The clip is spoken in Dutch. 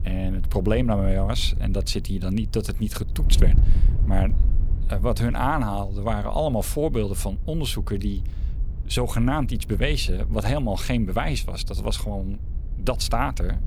En het probleem daarmee was, en dat zit hier dan niet, dat het niet getoetst werd. Maar uh, wat hun aanhaalde, waren allemaal voorbeelden van onderzoeken die zogenaamd iets bewezen, wat helemaal geen bewijs was. Dat was gewoon, dat staat er.